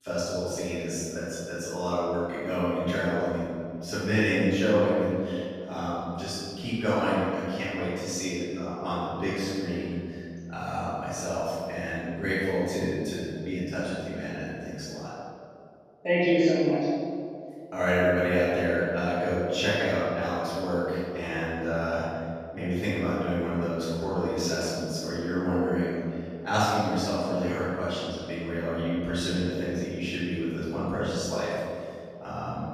festival scene is—that's—that's that's a lot of work and going and traveling and submitting and showing and um, just keep going. I can't wait to see it on the big screen uh, myself. And grateful to to be in touch with you, man. And thanks a lot. Thank you so much. All right, everybody out there, uh, go check out Alex's work and uh, maybe think about doing one of those quarterly assessments where you're wondering asking yourself really hard questions and being real are you pursuing the things that you should be with this one precious life um,